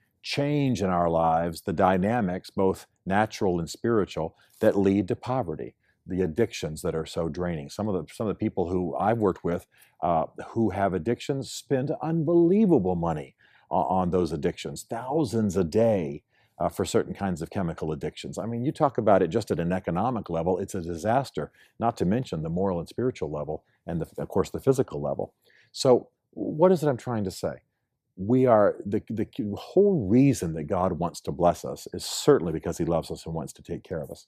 change in our lives the dynamics, both natural and spiritual, that lead to poverty, the addictions that are so draining. Some of the, some of the people who I've worked with uh, who have addictions spend unbelievable money on, on those addictions, thousands a day. Uh, for certain kinds of chemical addictions. I mean, you talk about it just at an economic level, it's a disaster, not to mention the moral and spiritual level, and the, of course, the physical level. So, what is it I'm trying to say? We are the, the whole reason that God wants to bless us is certainly because He loves us and wants to take care of us,